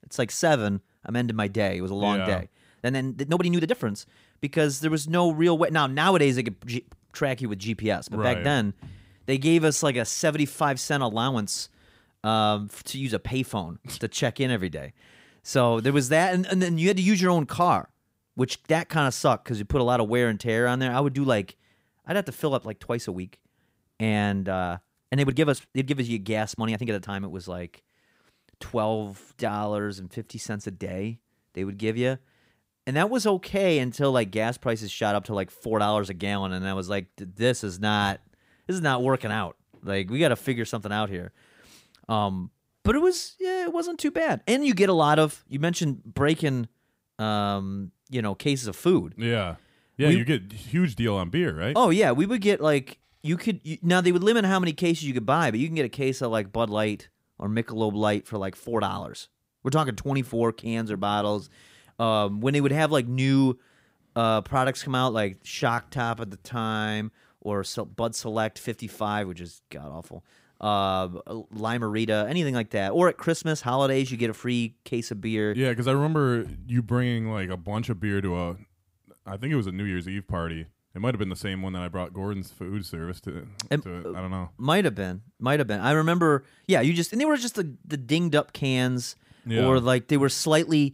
it's like seven. I'm ending my day." It was a long yeah. day, and then nobody knew the difference because there was no real way. Now nowadays they could g- track you with GPS, but right. back then they gave us like a seventy-five cent allowance uh, to use a payphone to check in every day. So there was that, and, and then you had to use your own car which that kind of sucked cuz you put a lot of wear and tear on there. I would do like I'd have to fill up like twice a week and uh and they would give us they'd give us your gas money. I think at the time it was like $12.50 a day they would give you. And that was okay until like gas prices shot up to like $4 a gallon and I was like this is not this is not working out. Like we got to figure something out here. Um but it was yeah, it wasn't too bad. And you get a lot of you mentioned breaking um you know cases of food yeah yeah we, you get huge deal on beer right oh yeah we would get like you could you, now they would limit how many cases you could buy but you can get a case of like bud light or michelob light for like four dollars we're talking 24 cans or bottles um when they would have like new uh products come out like shock top at the time or bud select 55 which is god awful uh, Rita, anything like that. Or at Christmas, holidays, you get a free case of beer. Yeah, because I remember you bringing like a bunch of beer to a, I think it was a New Year's Eve party. It might have been the same one that I brought Gordon's food service to it. To it. I don't know. Might have been. Might have been. I remember, yeah, you just, and they were just the, the dinged up cans yeah. or like they were slightly